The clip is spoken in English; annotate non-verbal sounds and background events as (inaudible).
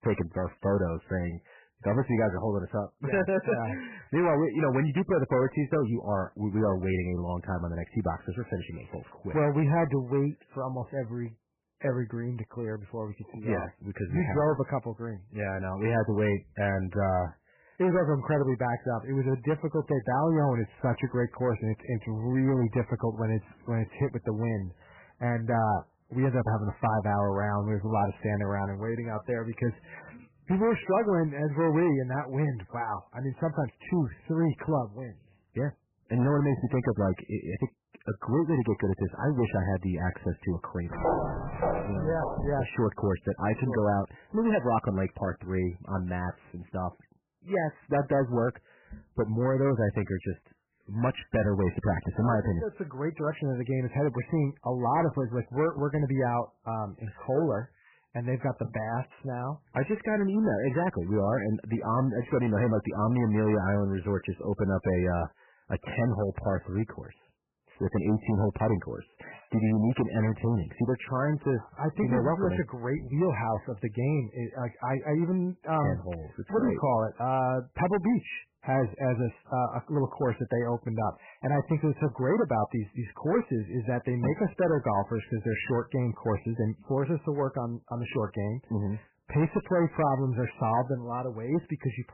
taking our photos saying, Golf City guys are holding us up. Yeah. yeah. (laughs) Meanwhile, we, you know, when you do play the forward tees though, you are, we, we are waiting a long time on the next tee box because we're finishing those holes quick. Well, we had to wait for almost every every green to clear before we could Yeah. Off. Because we you had, drove a couple green. Yeah, I know. We had to wait and, uh, it was also incredibly backed up. It was a difficult day. Owen is such a great course, and it's it's really difficult when it's when it's hit with the wind. And uh, we ended up having a five hour round. There was a lot of standing around and waiting out there because people were struggling as were we in that wind. Wow, I mean, sometimes two, three club wins. Yeah, and you know what it makes me think of like I think a great way to get good at this. I wish I had the access to a cradle, you know, yeah, yeah, a short course that sure. I can go out. I mean, we have Rock on Lake, part three on mats and stuff. Yes, that does work, but more of those I think are just much better ways to practice. In I my think opinion, that's a great direction that the game is headed. We're seeing a lot of places like we're, we're going to be out um, in Kohler, and they've got the baths now. I just got an email. Exactly, we are, and the Om- I just got an email. Hey, like the Omni Amelia Island Resort just opened up a uh, a ten hole par three course. With an eighteen-hole putting course, do the unique and entertaining. See, they're trying to. I think it's such a great wheelhouse of the game. It, like I, I even um, ten holes. It's what great. do you call it? Uh, Pebble Beach has as a, uh, a little course that they opened up, and I think what's so great about these these courses is that they make us better golfers because they're short game courses. They force us to work on on the short game. Mm-hmm. Pace of play problems are solved in a lot of ways because you